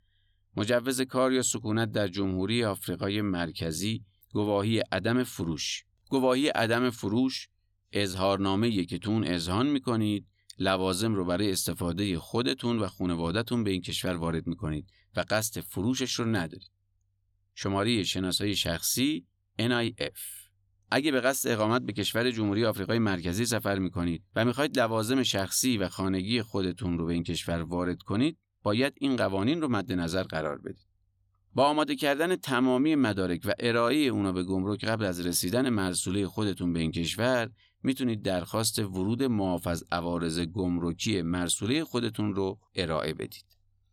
مجوز کار یا سکونت در جمهوری آفریقای مرکزی گواهی عدم فروش گواهی عدم فروش اظهارنامه که تون اظهان میکنید لوازم رو برای استفاده خودتون و خانوادتون به این کشور وارد میکنید و قصد فروشش رو ندارید شماره شناسایی شخصی NIF اگه به قصد اقامت به کشور جمهوری آفریقای مرکزی سفر میکنید و می‌خواید لوازم شخصی و خانگی خودتون رو به این کشور وارد کنید باید این قوانین رو مد نظر قرار بدید. با آماده کردن تمامی مدارک و ارائه اونا به گمرک قبل از رسیدن مرسوله خودتون به این کشور میتونید درخواست ورود معاف از عوارض گمرکی مرسوله خودتون رو ارائه بدید.